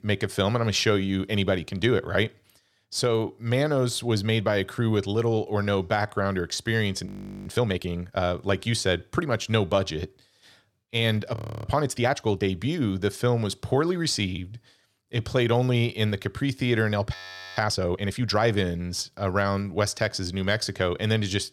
make a film, and I'm going to show you anybody can do it, right? So Manos was made by a crew with little or no background or experience in filmmaking, uh, like you said, pretty much no budget. And upon its theatrical debut, the film was poorly received. It played only in the Capri Theatre in El Paso and a few drive-ins around West Texas, New Mexico, and then it